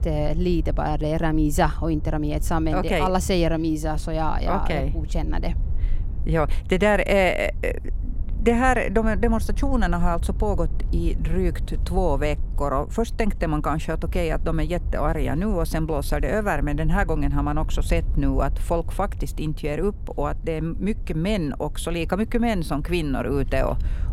lite bara. Det är Ramiza och inte Rami okay. Alla säger Ramisa så jag godkänner okay. det. Ja, det där är, det här, de demonstrationerna har alltså pågått i drygt två veckor. Och först tänkte man kanske att, okay, att de är jättearga nu, och sen blåser det över. Men den här gången har man också sett nu att folk faktiskt inte ger upp och att det är mycket män också lika mycket män som kvinnor ute och,